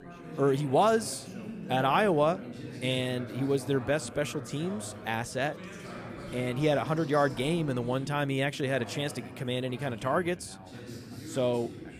or he was at Iowa, and he was their best special teams asset. And he had a hundred yard game in the one time he actually had a chance to command any kind of targets. So.